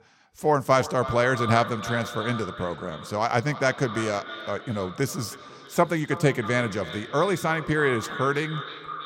four and five star players and have them transfer into the program so i, I think that could be a, a you know this is something you could take advantage of the early signing period is hurting